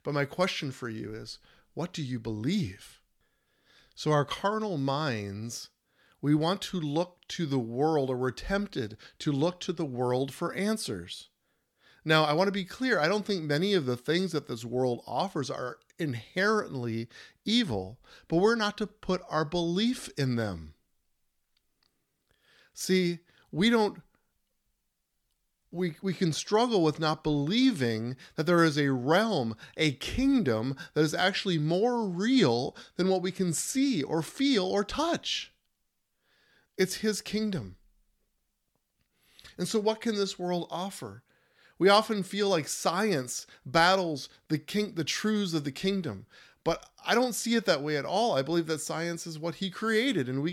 But my question for you is What do you believe? So, our carnal minds we want to look to the world or we're tempted to look to the world for answers now i want to be clear i don't think many of the things that this world offers are inherently evil but we're not to put our belief in them see we don't we, we can struggle with not believing that there is a realm a kingdom that is actually more real than what we can see or feel or touch it's his kingdom. and so what can this world offer? we often feel like science battles the king the truths of the kingdom. but i don't see it that way at all. i believe that science is what he created and we